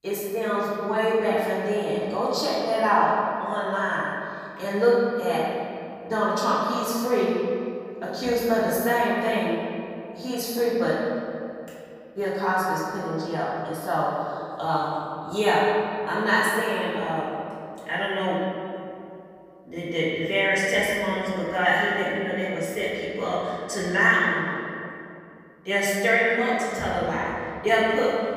it stems way back from then. Go check that out online and look at Donald Trump, he's free, accused of the same thing, he's free, but Bill Cosby is put in jail, and so uh, yeah, I'm not saying uh. I don't know the, the, the various testimonies but God he let me know they will set people up to lie on you they'll stir them up to tell a lie they'll put